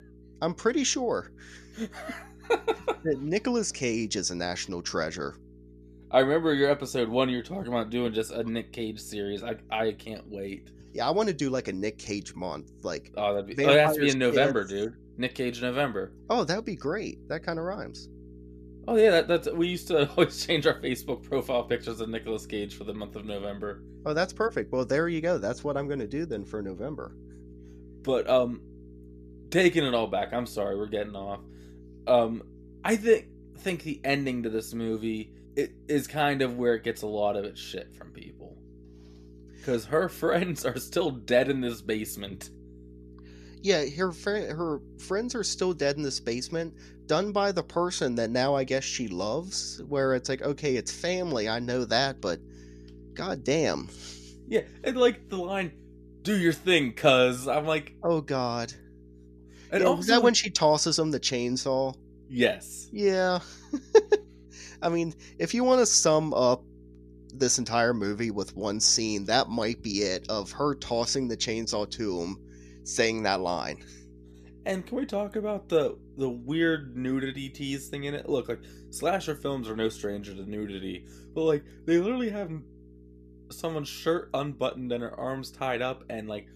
i'm pretty sure that nicholas cage is a national treasure I remember your episode one, you were talking about doing just a Nick Cage series. I I can't wait. Yeah, I want to do like a Nick Cage month, like Oh, that'd be, oh, it has to be in November, kids. dude. Nick Cage November. Oh, that would be great. That kinda rhymes. Oh yeah, that, that's we used to always change our Facebook profile pictures of Nicolas Cage for the month of November. Oh, that's perfect. Well there you go. That's what I'm gonna do then for November. But um taking it all back, I'm sorry, we're getting off. Um I think think the ending to this movie is kind of where it gets a lot of its shit from people because her friends are still dead in this basement yeah her, fr- her friends are still dead in this basement done by the person that now i guess she loves where it's like okay it's family i know that but god damn yeah and like the line do your thing cuz i'm like oh god is yeah, also- that when she tosses him the chainsaw yes yeah i mean if you want to sum up this entire movie with one scene that might be it of her tossing the chainsaw to him saying that line and can we talk about the, the weird nudity tease thing in it look like slasher films are no stranger to nudity but like they literally have someone's shirt unbuttoned and her arms tied up and like